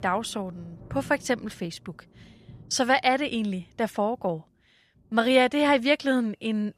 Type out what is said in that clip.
dagsordenen på f.eks. Facebook. Så hvad er det egentlig, der foregår? Maria, det har i virkeligheden en